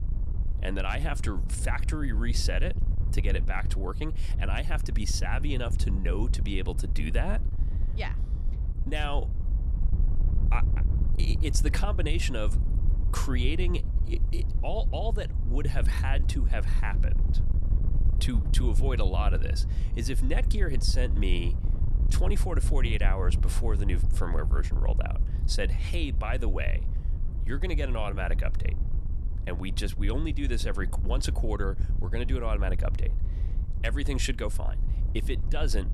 and that I have to factory reset it to get it back to working and I have to be savvy enough to know to be able to do that yeah now I it's the combination of creating it, it, all, all that would have had to have happened to, to avoid a lot of this is if netgear had sent me 24 to 48 hours before the new firmware version rolled out said hey by the way you're going to get an automatic update and we just we only do this every once a quarter we're going to do an automatic update everything should go fine if it doesn't